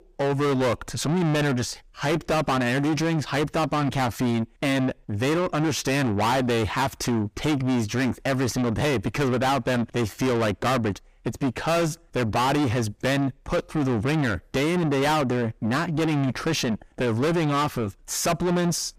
overlooked. So many men are just hyped up on energy drinks, hyped up on caffeine, and they don't understand why they have to take these drinks every single day because without them, they feel like garbage. It's because their body has been put through the ringer day in and day out. They're not getting nutrition. They're living off of supplements